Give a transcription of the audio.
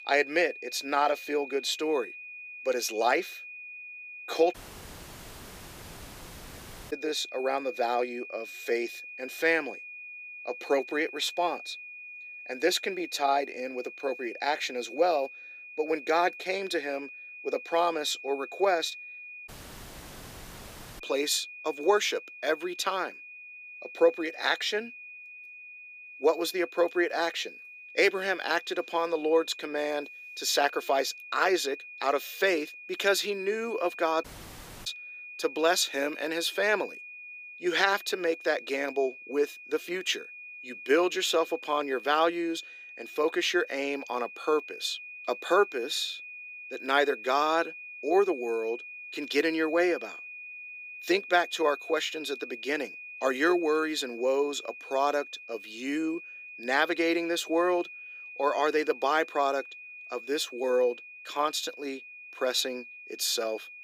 I admit it's not a feel good story, but his life? Cultivate did this around the value of faith and family, appropriate response. And this can be tied in with appropriate action as well. But when God came to him with a promise or request, place of worship every time. Appropriate action? What was the appropriate action? Abraham acted upon the Lord's command to sacrifice Isaac out of faith because he knew of God's promise to bless him and his family. You have to make that gamble with the future. You build yourself upon your values and focus your aim on a purpose, a purpose that neither God or the world can get in your way about. Think back to our questions at the beginning Are your worries and woes a product of you navigating this world, or are they the byproduct of this world constantly pressing itself